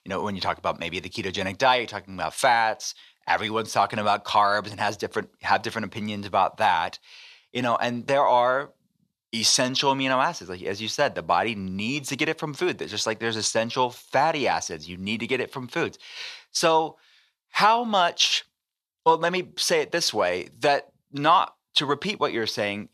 you know, when you talk about maybe the ketogenic diet, you're talking about fats. Everyone's talking about carbs and has different have different opinions about that. You know, and there are essential amino acids. Like as you said, the body needs to get it from food. That's just like there's essential fatty acids. You need to get it from foods. So how much? Well, let me say it this way that not to repeat what you're saying,